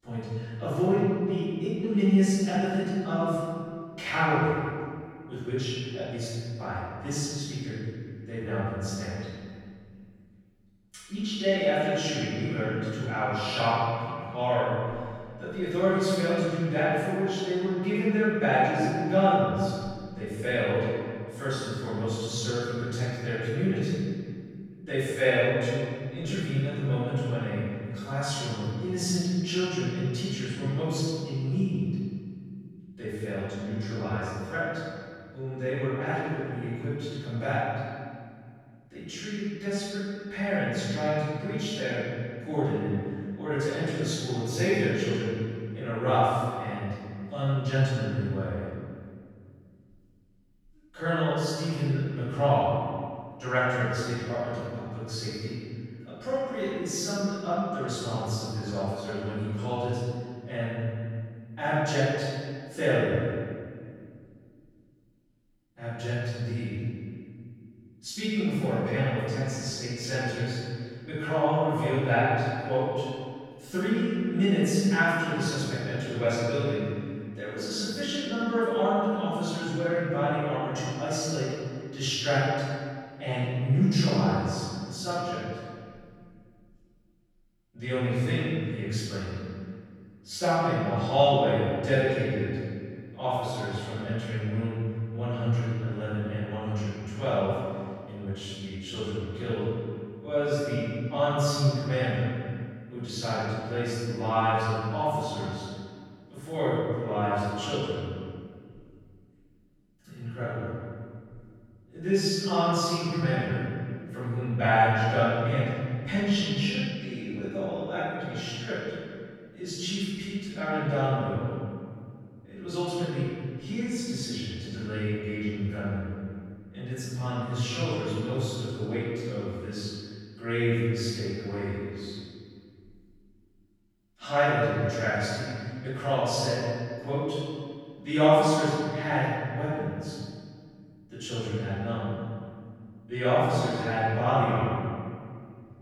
point, avoid the ignominious epithet of cowardly, with which, at least by this speaker, they've now been stamped each day after the shooting we learned to our shock and horror that the authorities failed to do that for which they were given their badges and guns they failed first and foremost to serve and protect their community they failed to intervene at the moment when a classroom of innocent children and teachers were most in need they failed to neutralize a threat whom they were adequately equipped to combat they treated desperate Parents trying to breach their cordon in order to enter the school and save their children in a rough and ungentlemanly way. Colonel Stephen McCraw, director of the State Department of Public Safety, appropriately summed up the response of his officers when he called it an abject failure. Abject indeed. Speaking before a panel of Texas state senators, McCraw revealed that quote, three minutes after the suspect entered the West Building, there was a sufficient number of armed officers wearing body armor to isolate, distract, and neutralize the subject. The only thing he explained, stopping a hallway of dedicated officers from entering Room One Hundred Eleven and One Hundred Twelve in which the children were killed was the on scene commander who decided to place the lives of officers before the lives of children. incredible this on scene commander from whom badge gun and pension should be with all alacrity stripped is chief pete arendando it was ultimately his decision to delay engaging the gunmen. And it's upon his shoulders most of the weight of this grave mistake weighs. Highlighting the travesty, McCraw said quote, The officers had weapons, the children had none. The officers had body armor,